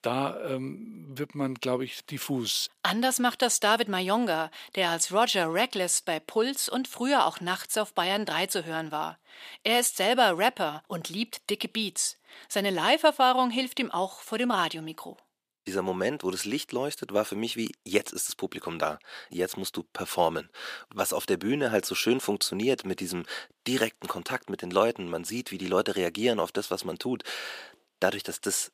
da ähm, wird man, glaube ich, diffus. Anders macht das David Mayonga, der als Roger Reckless bei Pulse und früher auch nachts auf Bayern 3 zu hören war. Er ist selber Rapper und liebt dicke Beats. Seine Live-Erfahrung hilft ihm auch vor dem Radiomikro. Dieser Moment, wo das Licht leuchtet, war für mich wie, jetzt ist das Publikum da, jetzt musst du performen. Was auf der Bühne halt so schön funktioniert mit diesem direkten Kontakt mit den Leuten, man sieht, wie die Leute reagieren auf das, was man tut, dadurch, dass das